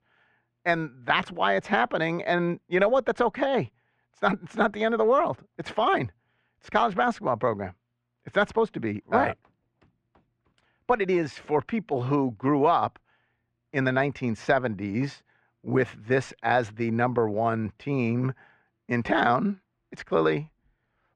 and that's why it's happening. And you know what? That's okay. It's not. It's not the end of the world. It's fine. It's a college basketball program. It's not supposed to be right, up. but it is for people who grew up in the 1970s with this as the number one team in town. It's clearly